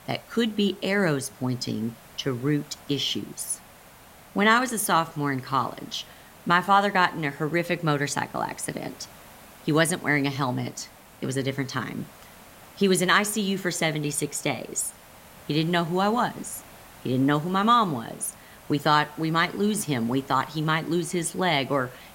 that could be arrows pointing to root issues. When I was a sophomore in college, my father got in a horrific motorcycle accident. He wasn't wearing a helmet. It was a different time. He was in ICU for 76 days. He didn't know who I was. He didn't know who my mom was. We thought we might lose him. We thought he might lose his leg, or